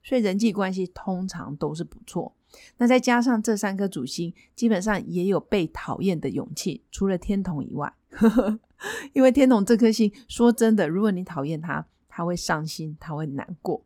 所以人际关系通常都是不错。那再加上这三颗主星，基本上也有被讨厌的勇气。除了天同以外，因为天同这颗星，说真的，如果你讨厌他，他会伤心，他会难过